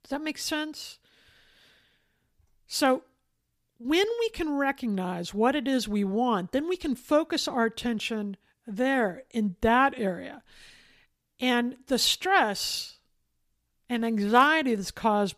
Does that make sense? So, when we can recognize what it is we want, then we can focus our attention there in that area. And the stress and anxiety that's caused